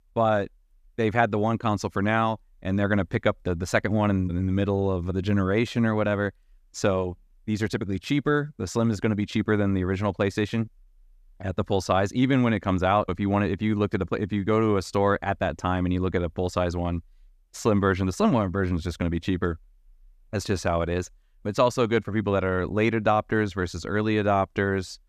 but they've had the one console for now and they're going to pick up the, the second one in, in the middle of the generation or whatever so these are typically cheaper the slim is going to be cheaper than the original PlayStation at the full size even when it comes out if you want it, if you looked at if you go to a store at that time and you look at a full size one Slim version, the slim one version is just going to be cheaper. That's just how it is, but it's also good for people that are late adopters versus early adopters.